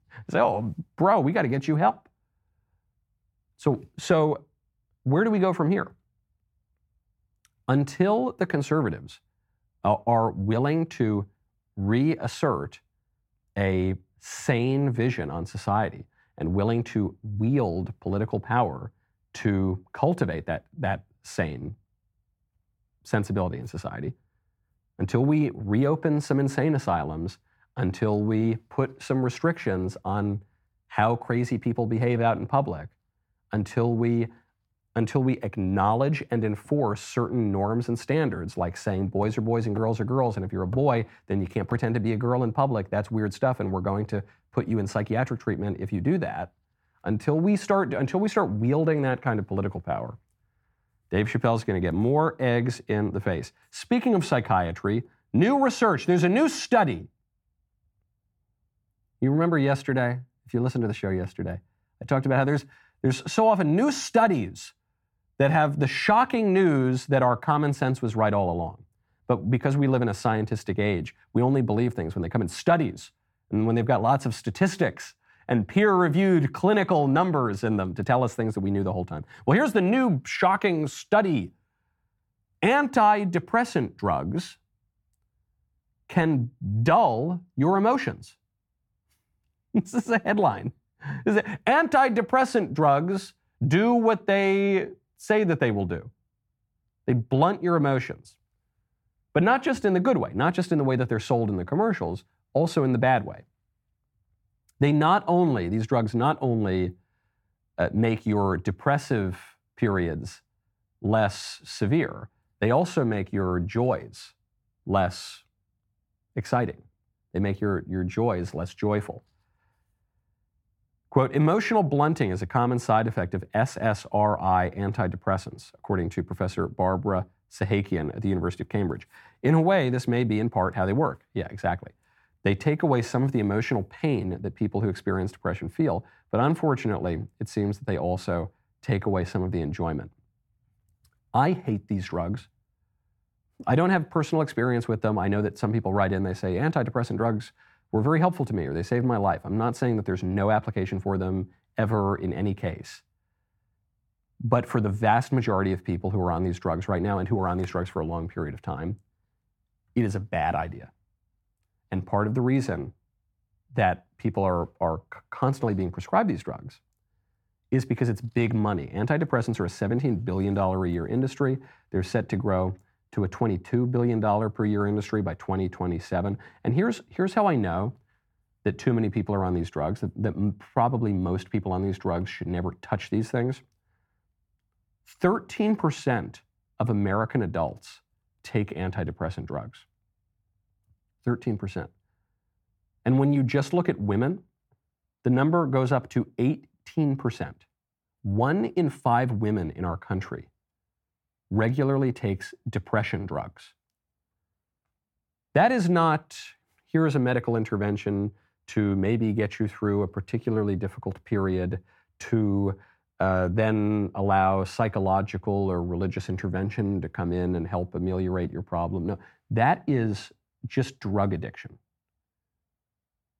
Say, oh, so, bro, we got to get you help. So, so, where do we go from here? Until the conservatives are willing to reassert a sane vision on society and willing to wield political power to cultivate that, that sane sensibility in society, until we reopen some insane asylums, until we put some restrictions on how crazy people behave out in public. Until we, until we acknowledge and enforce certain norms and standards, like saying boys are boys and girls are girls, and if you're a boy, then you can't pretend to be a girl in public. That's weird stuff, and we're going to put you in psychiatric treatment if you do that. Until we start, until we start wielding that kind of political power, Dave Chappelle's going to get more eggs in the face. Speaking of psychiatry, new research. There's a new study. You remember yesterday? If you listened to the show yesterday, I talked about how there's. There's so often new studies that have the shocking news that our common sense was right all along. But because we live in a scientific age, we only believe things when they come in studies and when they've got lots of statistics and peer reviewed clinical numbers in them to tell us things that we knew the whole time. Well, here's the new shocking study antidepressant drugs can dull your emotions. this is a headline. Antidepressant drugs do what they say that they will do. They blunt your emotions. But not just in the good way, not just in the way that they're sold in the commercials, also in the bad way. They not only, these drugs not only uh, make your depressive periods less severe, they also make your joys less exciting. They make your, your joys less joyful quote emotional blunting is a common side effect of ssri antidepressants according to professor barbara sahakian at the university of cambridge in a way this may be in part how they work yeah exactly they take away some of the emotional pain that people who experience depression feel but unfortunately it seems that they also take away some of the enjoyment i hate these drugs i don't have personal experience with them i know that some people write in they say antidepressant drugs were very helpful to me or they saved my life i'm not saying that there's no application for them ever in any case but for the vast majority of people who are on these drugs right now and who are on these drugs for a long period of time it is a bad idea and part of the reason that people are, are constantly being prescribed these drugs is because it's big money antidepressants are a $17 billion a year industry they're set to grow to a $22 billion per year industry by 2027. And here's, here's how I know that too many people are on these drugs, that, that probably most people on these drugs should never touch these things 13% of American adults take antidepressant drugs. 13%. And when you just look at women, the number goes up to 18%. One in five women in our country. Regularly takes depression drugs. That is not, here is a medical intervention to maybe get you through a particularly difficult period, to uh, then allow psychological or religious intervention to come in and help ameliorate your problem. No, that is just drug addiction.